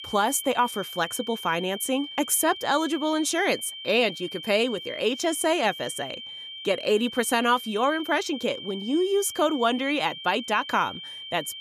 plus they offer flexible financing, accept eligible insurance, and you can pay with your HSA/FSA. Get 80% off your impression kit when you use code WONDERY at bite.com. That's